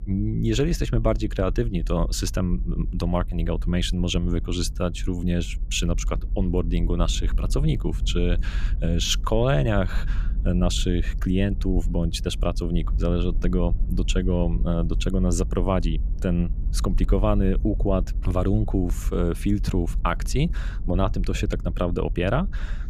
Jeżeli jesteśmy bardziej kreatywni, to system do marketing automation możemy wykorzystać również przy np. onboardingu naszych pracowników czy szkoleniach. Naszych klientów bądź też pracowników, zależy od tego, do czego, do czego nas zaprowadzi ten skomplikowany układ warunków, filtrów, akcji, bo na tym to się tak naprawdę opiera.